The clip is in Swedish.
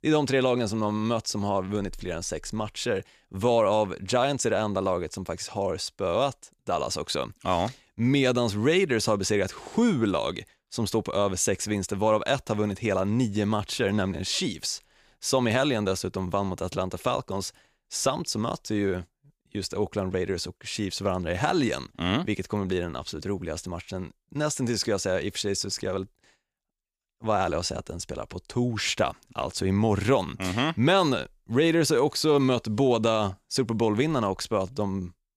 Det är de tre lagen som de har mött som har vunnit fler än sex matcher, varav Giants är det enda laget som faktiskt har spöat Dallas också. Ja. Medan Raiders har besegrat sju lag som står på över sex vinster, varav ett har vunnit hela nio matcher, nämligen Chiefs, som i helgen dessutom vann mot Atlanta Falcons. Samt så möter ju just Oakland Raiders och Chiefs varandra i helgen, mm. vilket kommer bli den absolut roligaste matchen. Nästan till skulle jag säga, i och för sig så ska jag väl är ärligt att säga att den spelar på torsdag, alltså imorgon. Mm-hmm. Men Raiders har också mött båda Super Bowl-vinnarna och spöat de